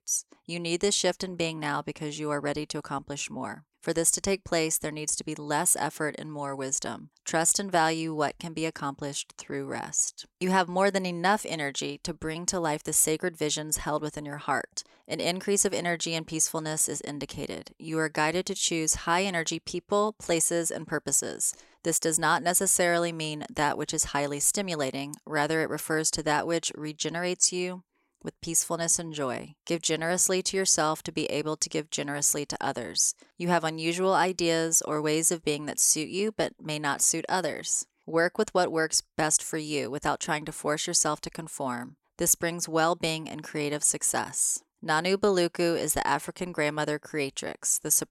You need this shift in being now because you are ready to accomplish more. For this to take place, there needs to be less effort and more wisdom. Trust and value what can be accomplished through rest. You have more than enough energy to bring to life the sacred visions held within your heart. An increase of energy and peacefulness is indicated. You are guided to choose high energy people, places, and purposes. This does not necessarily mean that which is highly stimulating, rather, it refers to that which regenerates you. With peacefulness and joy. Give generously to yourself to be able to give generously to others. You have unusual ideas or ways of being that suit you but may not suit others. Work with what works best for you without trying to force yourself to conform. This brings well being and creative success. Nanu Baluku is the African grandmother creatrix, the